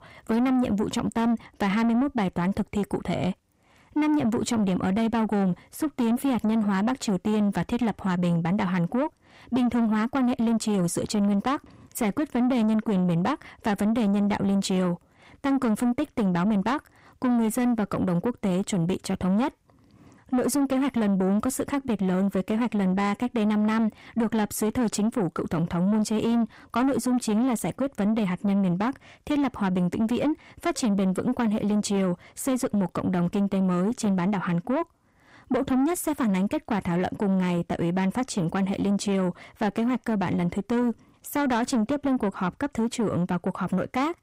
với 5 nhiệm vụ trọng tâm và 21 bài toán thực thi cụ thể. 5 nhiệm vụ trọng điểm ở đây bao gồm xúc tiến phi hạt nhân hóa Bắc Triều Tiên và thiết lập hòa bình bán đảo Hàn Quốc, bình thường hóa quan hệ liên triều dựa trên nguyên tắc, giải quyết vấn đề nhân quyền miền Bắc và vấn đề nhân đạo liên triều, tăng cường phân tích tình báo miền Bắc, cùng người dân và cộng đồng quốc tế chuẩn bị cho thống nhất. Nội dung kế hoạch lần 4 có sự khác biệt lớn với kế hoạch lần 3 cách đây 5 năm, được lập dưới thời chính phủ cựu tổng thống Moon Jae-in, có nội dung chính là giải quyết vấn đề hạt nhân miền Bắc, thiết lập hòa bình vĩnh viễn, phát triển bền vững quan hệ liên triều, xây dựng một cộng đồng kinh tế mới trên bán đảo Hàn Quốc. Bộ thống nhất sẽ phản ánh kết quả thảo luận cùng ngày tại Ủy ban Phát triển quan hệ liên triều và kế hoạch cơ bản lần thứ tư, sau đó trình tiếp lên cuộc họp cấp thứ trưởng và cuộc họp nội các.